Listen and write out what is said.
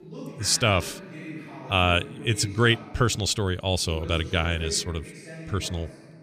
stuff uh it's a great personal story also about a guy and his sort of personal